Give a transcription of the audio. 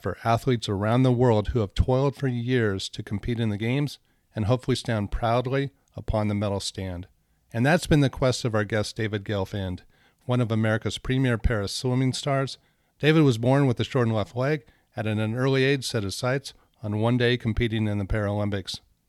for athletes around the world who have toiled for years to compete in the Games. And hopefully, stand proudly upon the medal stand. And that's been the quest of our guest, David Gelfand, one of America's premier Paris swimming stars. David was born with a shortened left leg and, at an early age, set his sights on one day competing in the Paralympics.